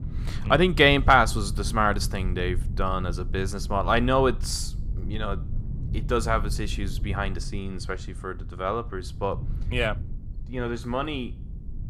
think Game Pass was the smartest thing they've done as a business model. I know it's you know, it does have its issues behind the scenes, especially for the developers, but yeah, you know, there's money